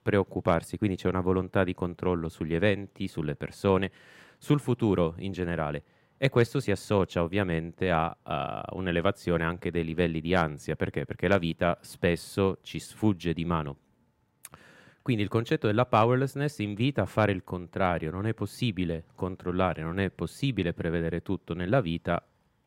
preoccuparsi. Quindi c'è una volontà di controllo sugli eventi, sulle persone, sul futuro in generale e questo si associa ovviamente a, a un'elevazione anche dei livelli di ansia, perché? Perché la vita spesso ci sfugge di mano. Quindi il concetto della powerlessness invita a fare il contrario, non è possibile controllare, non è possibile prevedere tutto nella vita